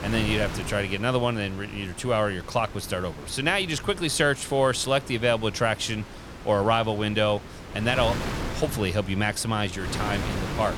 And then you'd have to try to get another one, and then in either two hours, your clock would start over. So now you just quickly search for, select the available attraction or arrival window, and that'll hopefully help you maximize your time in the